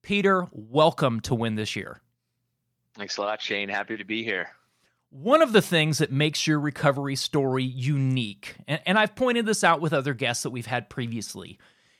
Peter, welcome to win this year. Thanks a lot, Shane. Happy to be here. One of the things that makes your recovery story unique, and I've pointed this out with other guests that we've had previously,